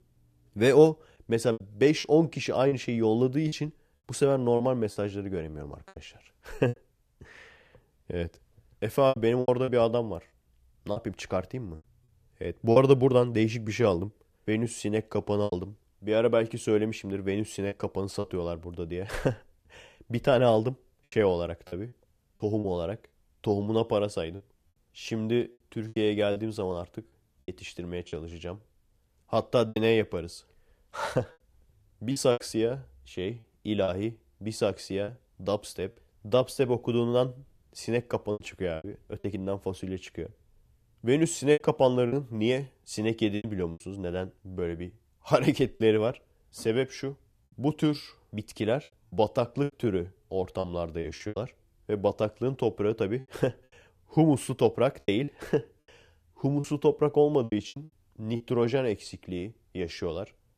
Ve o mesela 5-10 kişi aynı şeyi yolladığı için bu sefer normal mesajları göremiyorum arkadaşlar. evet. Efe abi benim orada bir adam var. Ne yapayım çıkartayım mı? Evet. Bu arada buradan değişik bir şey aldım. Venüs sinek kapanı aldım. Bir ara belki söylemişimdir Venüs sinek kapanı satıyorlar burada diye. bir tane aldım şey olarak tabii. Tohum olarak. Tohumuna para saydım. Şimdi Türkiye'ye geldiğim zaman artık yetiştirmeye çalışacağım. Hatta deney yaparız. bir saksıya şey ilahi. Bir saksıya dubstep. Dubstep okuduğundan sinek kapanı çıkıyor abi. Ötekinden fasulye çıkıyor. Venüs sinek kapanlarının niye sinek yediğini biliyor musunuz? Neden böyle bir hareketleri var. Sebep şu. Bu tür bitkiler bataklık türü ortamlarda yaşıyorlar ve bataklığın toprağı tabii humuslu toprak değil. humuslu toprak olmadığı için nitrojen eksikliği yaşıyorlar.